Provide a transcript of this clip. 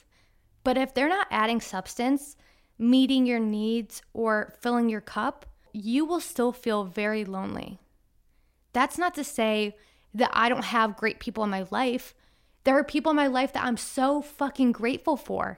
but if they're not adding substance, meeting your needs, or filling your cup, you will still feel very lonely. That's not to say that I don't have great people in my life. There are people in my life that I'm so fucking grateful for,